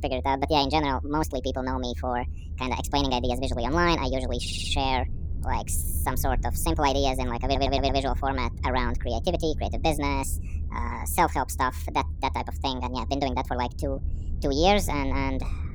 figure it out. But yeah, in general, mostly people know me for kind of explaining ideas visually online. I usually share like some sort of simple ideas in like a visual format around creativity creative business uh self help stuff that that type of thing and yeah i've been doing that for like two two years and and